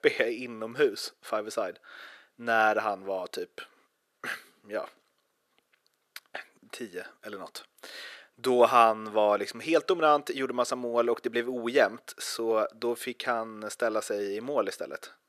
inomhus, Five side När han var typ... ja. 10 eller något. Då han var liksom helt dominant, gjorde massa mål och det blev ojämnt. Så då fick han ställa sig i mål istället.